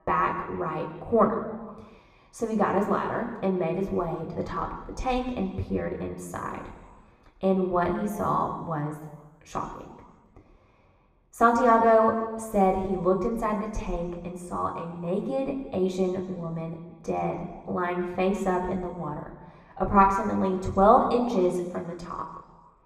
back right corner. So he got his ladder and made his way to the top of the tank and peered inside. And what he saw was shocking. Santiago said he looked inside the tank and saw a naked Asian woman dead, lying face up in the water, approximately 12 inches from the top.